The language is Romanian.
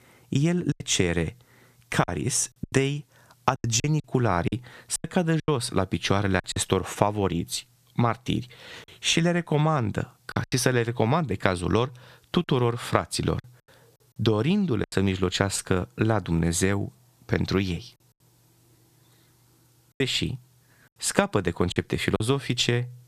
el le cere caris dei ad să cadă jos la picioarele acestor favoriți, martiri, și le recomandă, ca și să le recomande cazul lor, tuturor fraților, dorindu-le să mijlocească la Dumnezeu pentru ei. Deși, scapă de concepte filozofice,